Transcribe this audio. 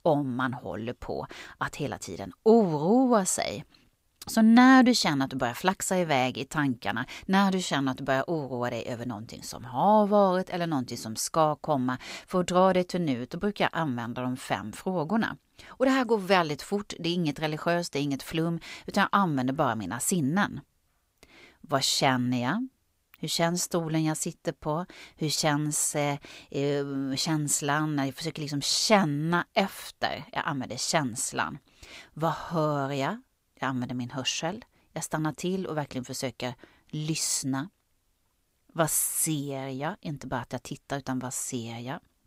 om man håller på att hela tiden oroa sig. Så när du känner att du börjar flaxa iväg i tankarna, när du känner att du börjar oroa dig över någonting som har varit eller någonting som ska komma, för att dra dig till nu, då brukar jag använda de fem frågorna. Och det här går väldigt fort, det är inget religiöst, det är inget flum, utan jag använder bara mina sinnen. Vad känner jag? Hur känns stolen jag sitter på? Hur känns eh, eh, känslan? När jag försöker liksom känna efter, jag använder känslan. Vad hör jag? Jag använder min hörsel, jag stannar till och verkligen försöker lyssna. Vad ser jag? Inte bara att jag tittar, utan vad ser jag?